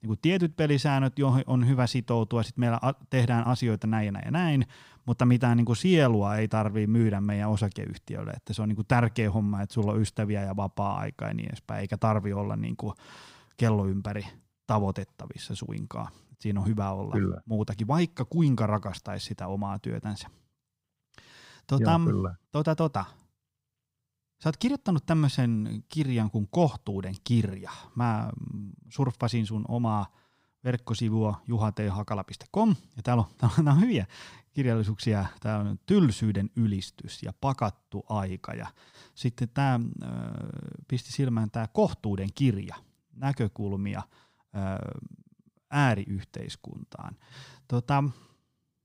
tietyt pelisäännöt, joihin on hyvä sitoutua, sitten meillä tehdään asioita näin ja näin mutta mitään niin sielua ei tarvitse myydä meidän osakeyhtiölle, että se on niin tärkeä homma, että sulla on ystäviä ja vapaa-aikaa ja niin edespäin, eikä tarvitse olla niin kello ympäri tavoitettavissa suinkaan. Siinä on hyvä olla kyllä. muutakin, vaikka kuinka rakastaisi sitä omaa työtänsä. Tuota, tota, tuota. tuota. Sä oot kirjoittanut tämmöisen kirjan kuin Kohtuuden kirja. Mä surfasin sun omaa verkkosivua juha.thakala.com ja täällä on, täällä on, täällä on hyviä kirjallisuuksia. Tää on tylsyyden ylistys ja pakattu aika ja sitten tää ö, pisti silmään tää Kohtuuden kirja, näkökulmia ö, ääriyhteiskuntaan. Tota...